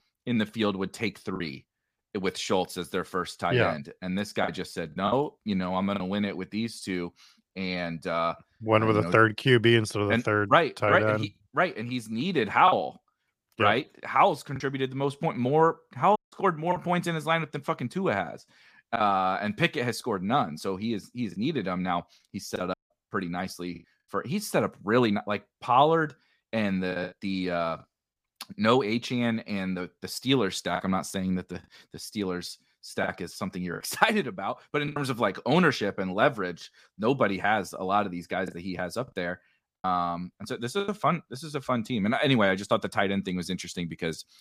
in the field would take three with schultz as their first tight yeah. end and this guy just said no you know i'm gonna win it with these two and uh one with a third qb instead of and the third right tight right end. And he, right and he's needed howl Right, yep. how's contributed the most point more? How scored more points in his lineup than fucking Tua has, uh, and Pickett has scored none, so he is he's needed him now. He's set up pretty nicely for he's set up really not, like Pollard and the the uh no HN and the the Steelers stack. I'm not saying that the the Steelers stack is something you're excited about, but in terms of like ownership and leverage, nobody has a lot of these guys that he has up there. Um, and so this is a fun, this is a fun team. And anyway, I just thought the tight end thing was interesting because